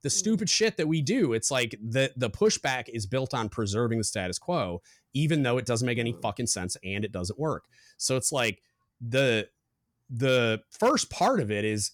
the stupid shit that we do it's like the, the pushback is built on preserving the status quo even though it doesn't make any fucking sense and it doesn't work so it's like the, the first part of it is